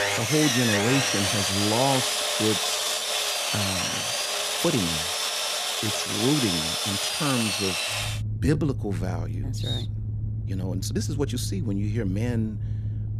a whole generation has lost its um, footing, its rooting in terms of biblical values That's right you know and so this is what you see when you hear men